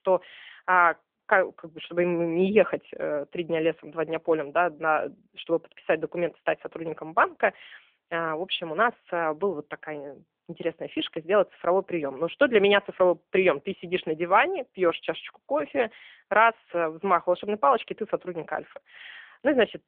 как бы, чтобы им не ехать три дня лесом, два дня полем, да, на, чтобы подписать документы, стать сотрудником банка. В общем, у нас была вот такая интересная фишка сделать цифровой прием. Ну что для меня цифровой прием? Ты сидишь на диване, пьешь чашечку кофе, раз взмах волшебной палочки, ты сотрудник Альфы. Ну,